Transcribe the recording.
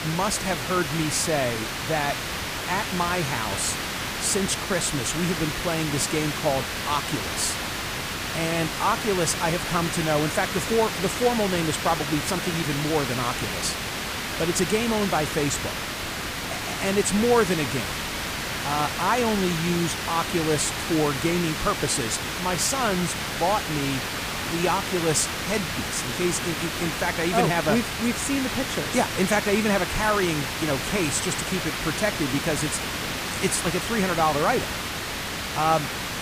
must have heard me say that at my house since Christmas we have been playing this game called Oculus. And Oculus I have come to know, in fact the for, the formal name is probably something even more than Oculus, but it's a game owned by Facebook and it's more than a game. Uh, I only use Oculus for gaming purposes. My sons bought me the Oculus headpiece. In case, in in, in fact, I even oh, have. A, we've we've seen the pictures. Yeah, in fact, I even have a carrying you know case just to keep it protected because it's it's like a three hundred dollar item. Um,